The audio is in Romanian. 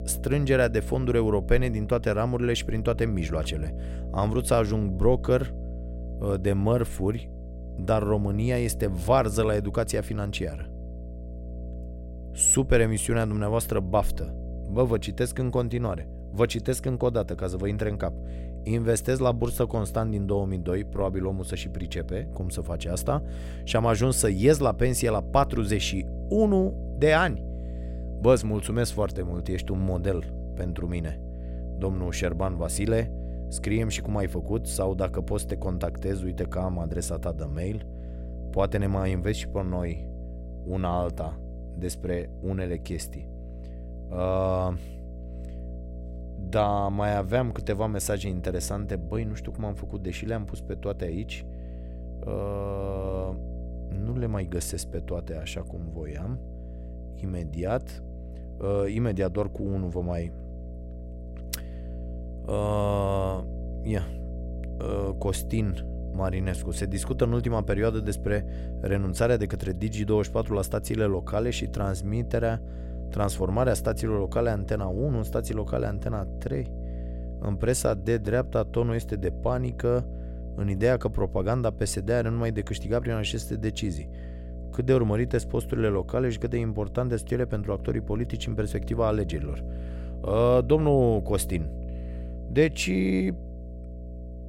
strângerea de fonduri europene din toate ramurile și prin toate mijloacele. Am vrut să ajung broker de mărfuri, dar România este varză la educația financiară. Super emisiunea dumneavoastră baftă. Bă, vă citesc în continuare. Vă citesc încă o dată ca să vă intre în cap. Investez la bursă constant din 2002, probabil omul să și pricepe cum să face asta, și am ajuns să ies la pensie la 40. 1 de ani. Bă, îți mulțumesc foarte mult, ești un model pentru mine. Domnul Șerban Vasile, scriem și cum ai făcut sau dacă poți să te contactezi, uite că am adresa ta de mail. Poate ne mai înveți și pe noi una alta despre unele chestii. Uh, da, mai aveam câteva mesaje interesante. Băi, nu știu cum am făcut, deși le-am pus pe toate aici. Uh, nu le mai găsesc pe toate așa cum voiam imediat uh, imediat doar cu unul vă mai uh, yeah. uh, costin marinescu se discută în ultima perioadă despre renunțarea de către digi 24 la stațiile locale și transmiterea transformarea stațiilor locale antena 1 în stații locale antena 3 în presa de dreapta tonul este de panică în ideea că propaganda PSD are numai de câștigat prin aceste decizii. Cât de urmărite sunt posturile locale și cât de important sunt ele pentru actorii politici în perspectiva alegerilor. Uh, domnul Costin, deci